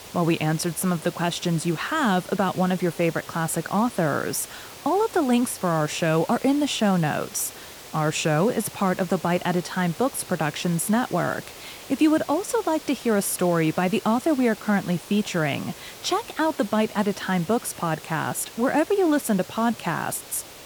while we answered some of the questions you have about one of your favorite classic authors. All of the links for our show are in the show notes. Our show is part of the Byte at a Time Books Productions Network. If you would also like to hear a story by the author we are currently featuring, check out the Byte at a Time Books podcast wherever you listen to podcasts.